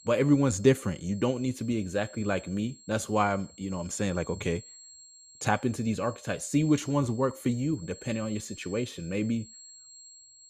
but everyone's different. You don't need to be exactly like me. That's why I'm you know I'm saying like, okay, tap into these archetypes. see which ones work for you depending on your situation. Maybe.